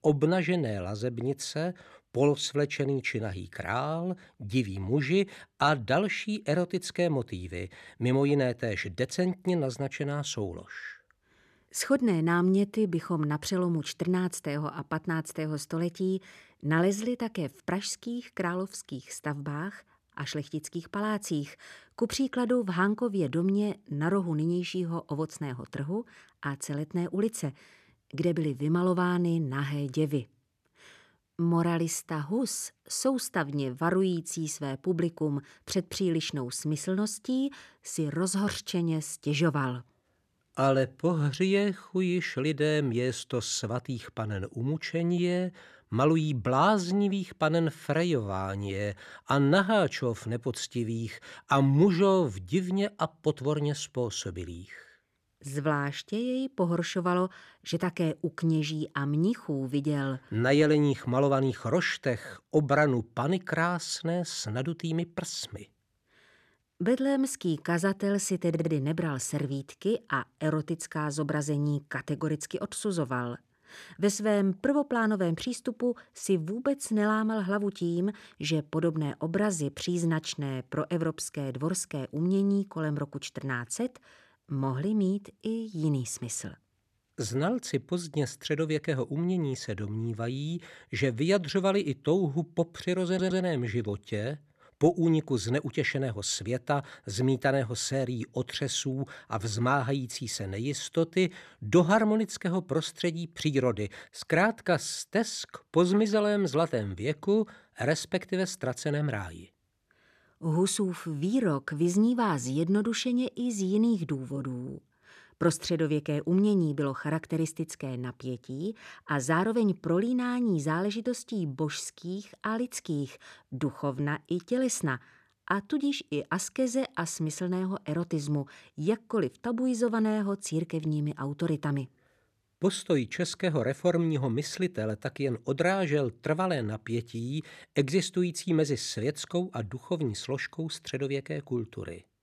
obnažené lazebnice, polosvlečený činahý král, diví muži a další erotické motivy, mimo jiné též decentně naznačená soulož. Schodné náměty bychom na přelomu 14. a 15. století nalezli také v pražských královských stavbách a šlechtických palácích, ku příkladu v Hankově domě na rohu nynějšího ovocného trhu a celetné ulice, kde byly vymalovány nahé děvy. Moralista Hus, soustavně varující své publikum před přílišnou smyslností, si rozhorčeně stěžoval ale po již lidé město svatých panen umučeně, malují bláznivých panen frejování a naháčov nepoctivých a mužov divně a potvorně způsobilých. Zvláště jej pohoršovalo, že také u kněží a mnichů viděl na jeleních malovaných roštech obranu pany krásné s nadutými prsmy. Bedlémský kazatel si tedy nebral servítky a erotická zobrazení kategoricky odsuzoval. Ve svém prvoplánovém přístupu si vůbec nelámal hlavu tím, že podobné obrazy příznačné pro evropské dvorské umění kolem roku 14 mohly mít i jiný smysl. Znalci pozdně středověkého umění se domnívají, že vyjadřovali i touhu po přirozeném životě, po úniku z neutěšeného světa, zmítaného sérií otřesů a vzmáhající se nejistoty, do harmonického prostředí přírody, zkrátka stezk po zmizelém zlatém věku, respektive ztraceném ráji. Husův výrok vyznívá zjednodušeně i z jiných důvodů. Pro středověké umění bylo charakteristické napětí a zároveň prolínání záležitostí božských a lidských, duchovna i tělesna, a tudíž i askeze a smyslného erotismu, jakkoliv tabuizovaného církevními autoritami. Postoj českého reformního myslitele tak jen odrážel trvalé napětí existující mezi světskou a duchovní složkou středověké kultury.